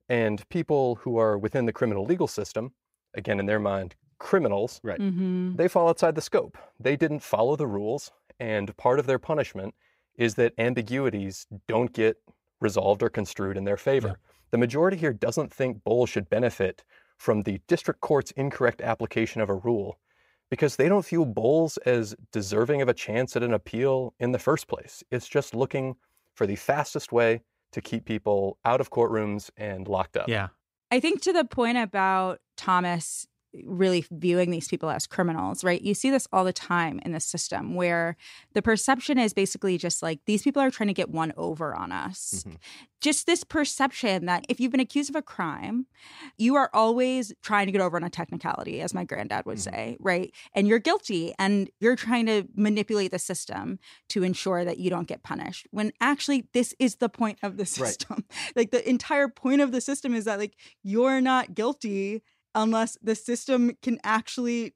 and people who are within the criminal legal system again in their mind criminals right mm-hmm. they fall outside the scope they didn't follow the rules and part of their punishment is that ambiguities don't get resolved or construed in their favor? Yeah. The majority here doesn't think Bowles should benefit from the district court's incorrect application of a rule because they don't feel bowls as deserving of a chance at an appeal in the first place. It's just looking for the fastest way to keep people out of courtrooms and locked up. Yeah. I think to the point about Thomas. Really viewing these people as criminals, right? You see this all the time in the system where the perception is basically just like these people are trying to get one over on us. Mm-hmm. Just this perception that if you've been accused of a crime, you are always trying to get over on a technicality, as my granddad would mm-hmm. say, right? And you're guilty and you're trying to manipulate the system to ensure that you don't get punished. When actually, this is the point of the system. Right. like the entire point of the system is that, like, you're not guilty. Unless the system can actually